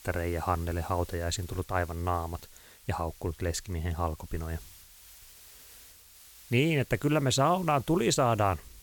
ja Hannele hautajaisin tullut aivan naamat ja haukkunut leskimiehen halkopinoja. Niin, että kyllä me saunaan tuli saadaan,